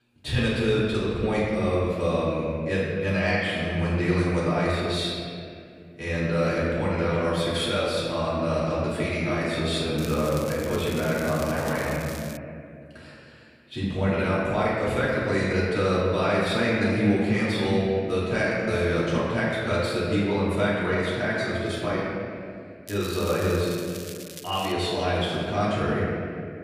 tentative to the point of um, in, inaction when dealing with ISIS, and uh, and pointed out our success on uh, on defeating ISIS and um, and pushing back on Iran. She pointed out quite effectively that uh, by saying that he will cancel the ta- the uh, Trump tax cuts, that he will in fact raise taxes despite his uh, his. Obvious lies to the contrary.